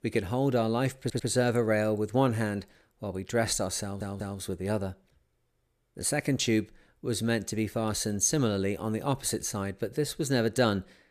we could hold our life preserver rail with one hand while we dressed ourselves with the other. The second tube was meant to be fastened similarly on the opposite side, but this was never done.